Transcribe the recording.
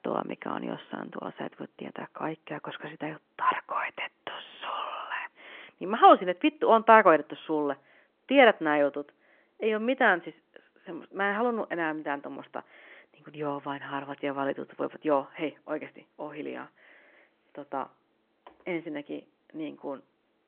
mikä on jossain tuolla. Sä et voi tietää kaikkea, koska sitä ei ole tarkoitettu sulle. Niin mä halusin, että vittu on tarkoitettu sulle. Tiedät nämä jutut. Ei ole mitään, siis semmoista. Mä en halunnut enää mitään tuommoista. Niin kuin, joo, vain harvat ja valitut voivat, joo, hei, oikeasti, oo Tota, ensinnäkin, niin kuin,